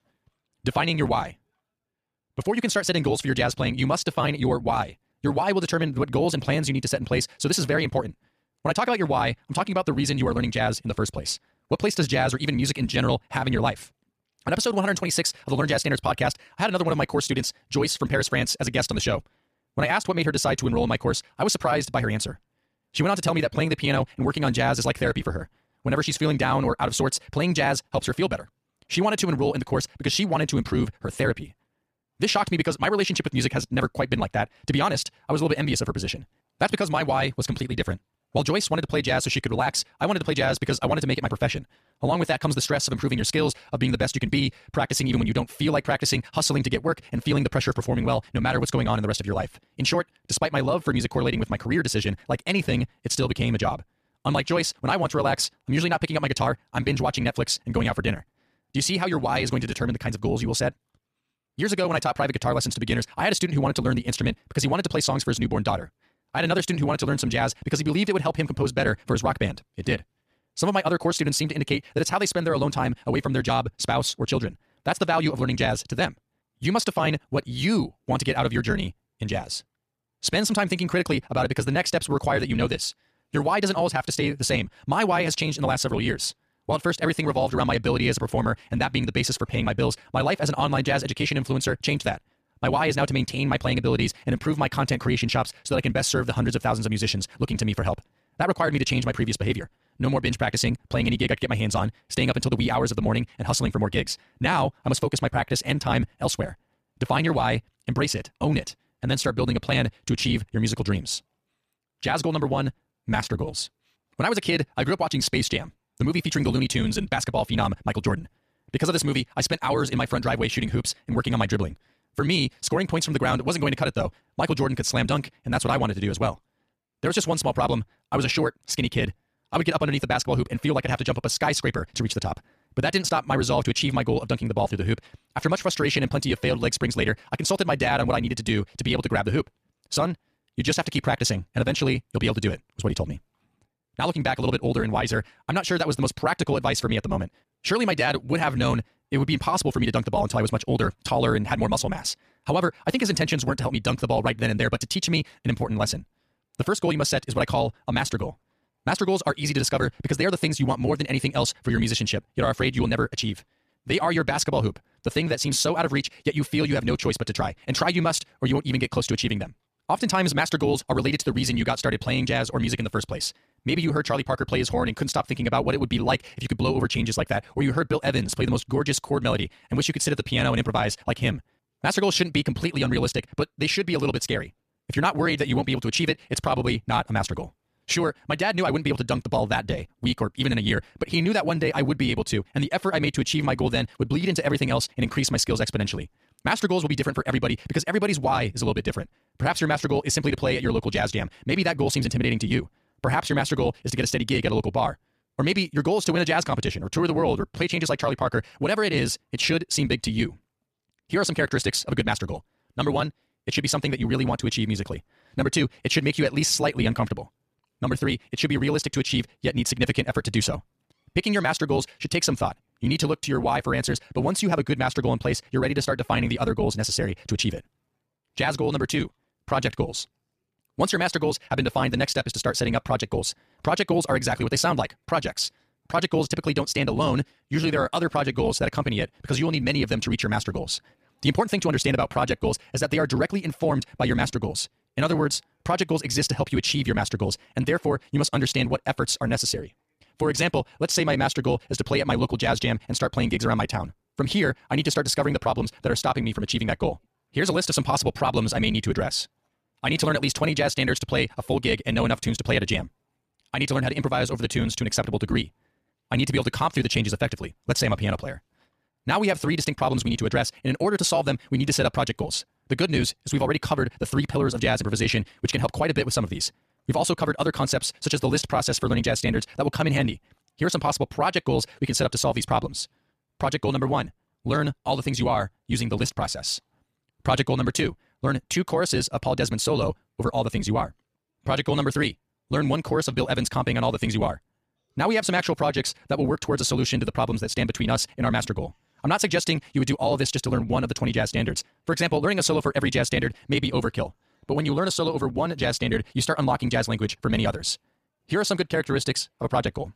Defining your why. Before you can start setting goals for your jazz playing, you must define your why. Your why will determine what goals and plans you need to set in place, so this is very important. When I talk about your why, I'm talking about the reason you are learning jazz in the first place. What place does jazz or even music in general have in your life? On episode 126 of the Learn Jazz Standards podcast, I had another one of my course students, Joyce from Paris, France, as a guest on the show. When I asked what made her decide to enroll in my course, I was surprised by her answer. She went on to tell me that playing the piano and working on jazz is like therapy for her. Whenever she's feeling down or out of sorts, playing jazz helps her feel better. She wanted to enroll in the course because she wanted to improve her therapy. This shocked me because my relationship with music has never quite been like that. To be honest, I was a little bit envious of her position. That's because my why was completely different. While Joyce wanted to play jazz so she could relax, I wanted to play jazz because I wanted to make it my profession. Along with that comes the stress of improving your skills, of being the best you can be, practicing even when you don't feel like practicing, hustling to get work, and feeling the pressure of performing well no matter what's going on in the rest of your life. In short, despite my love for music correlating with my career decision, like anything, it still became a job. Unlike Joyce, when I want to relax, I'm usually not picking up my guitar, I'm binge watching Netflix and going out for dinner. Do you see how your why is going to determine the kinds of goals you will set? Years ago, when I taught private guitar lessons to beginners, I had a student who wanted to learn the instrument because he wanted to play songs for his newborn daughter. I had another student who wanted to learn some jazz because he believed it would help him compose better for his rock band. It did. Some of my other course students seem to indicate that it's how they spend their alone time away from their job, spouse, or children. That's the value of learning jazz to them. You must define what you want to get out of your journey in jazz. Spend some time thinking critically about it because the next steps will require that you know this. Your why doesn't always have to stay the same. My why has changed in the last several years. While at first everything revolved around my ability as a performer and that being the basis for paying my bills, my life as an online jazz education influencer changed that. My why is now to maintain my playing abilities and improve my content creation chops so that I can best serve the hundreds of thousands of musicians looking to me for help. That required me to change my previous behavior. No more binge practicing, playing any gig I could get my hands on, staying up until the wee hours of the morning and hustling for more gigs. Now, I must focus my practice and time elsewhere. Define your why, embrace it, own it. And then start building a plan to achieve your musical dreams. Jazz goal number one, master goals. When I was a kid, I grew up watching Space Jam, the movie featuring the Looney Tunes and basketball phenom Michael Jordan. Because of this movie, I spent hours in my front driveway shooting hoops and working on my dribbling. For me, scoring points from the ground wasn't going to cut it, though. Michael Jordan could slam dunk, and that's what I wanted to do as well. There was just one small problem. I was a short, skinny kid. I would get up underneath the basketball hoop and feel like I'd have to jump up a skyscraper to reach the top. But that didn't stop my resolve to achieve my goal of dunking the ball through the hoop. After much frustration and plenty of failed leg springs later, I consulted my dad on what I needed to do to be able to grab the hoop. Son, you just have to keep practicing, and eventually you'll be able to do it, was what he told me. Now, looking back a little bit older and wiser, I'm not sure that was the most practical advice for me at the moment. Surely my dad would have known it would be impossible for me to dunk the ball until I was much older, taller, and had more muscle mass. However, I think his intentions weren't to help me dunk the ball right then and there, but to teach me an important lesson. The first goal you must set is what I call a master goal. Master goals are easy to discover because they are the things you want more than anything else for your musicianship, yet are afraid you will never achieve. They are your basketball hoop, the thing that seems so out of reach, yet you feel you have no choice but to try. And try you must, or you won't even get close to achieving them. Oftentimes, master goals are related to the reason you got started playing jazz or music in the first place. Maybe you heard Charlie Parker play his horn and couldn't stop thinking about what it would be like if you could blow over changes like that. Or you heard Bill Evans play the most gorgeous chord melody and wish you could sit at the piano and improvise like him. Master goals shouldn't be completely unrealistic, but they should be a little bit scary. If you're not worried that you won't be able to achieve it, it's probably not a master goal. Sure, my dad knew I wouldn't be able to dunk the ball that day. Week or even in a year, but he knew that one day I would be able to, and the effort I made to achieve my goal then would bleed into everything else and increase my skills exponentially. Master goals will be different for everybody because everybody's why is a little bit different. Perhaps your master goal is simply to play at your local jazz jam. Maybe that goal seems intimidating to you. Perhaps your master goal is to get a steady gig at a local bar. Or maybe your goal is to win a jazz competition, or tour the world, or play changes like Charlie Parker. Whatever it is, it should seem big to you. Here are some characteristics of a good master goal. Number one, it should be something that you really want to achieve musically. Number two, it should make you at least slightly uncomfortable. Number three, it should be realistic to achieve, yet need significant effort to do so. Picking your master goals should take some thought. You need to look to your why for answers, but once you have a good master goal in place, you're ready to start defining the other goals necessary to achieve it. Jazz goal number two project goals. Once your master goals have been defined, the next step is to start setting up project goals. Project goals are exactly what they sound like projects. Project goals typically don't stand alone, usually, there are other project goals that accompany it because you will need many of them to reach your master goals. The important thing to understand about project goals is that they are directly informed by your master goals. In other words, project goals exist to help you achieve your master goals, and therefore, you must understand what efforts are necessary. For example, let's say my master goal is to play at my local jazz jam and start playing gigs around my town. From here, I need to start discovering the problems that are stopping me from achieving that goal. Here's a list of some possible problems I may need to address. I need to learn at least 20 jazz standards to play a full gig and know enough tunes to play at a jam. I need to learn how to improvise over the tunes to an acceptable degree. I need to be able to comp through the changes effectively. Let's say I'm a piano player. Now we have three distinct problems we need to address, and in order to solve them, we need to set up project goals. The good news is we've already covered the three pillars of jazz improvisation, which can help quite a bit with some of these. We've also covered other concepts such as the list process for learning jazz standards that will come in handy. Here are some possible project goals we can set up to solve these problems. Project goal number one learn all the things you are using the list process. Project goal number two learn two choruses of Paul Desmond's solo over all the things you are. Project goal number three learn one chorus of Bill Evans comping on all the things you are. Now we have some actual projects that will work towards a solution to the problems that stand between us and our master goal. I'm not suggesting you would do all of this just to learn one of the 20 jazz standards. For example, learning a solo for every jazz standard may be overkill. But when you learn a solo over one jazz standard, you start unlocking jazz language for many others. Here are some good characteristics of a project goal.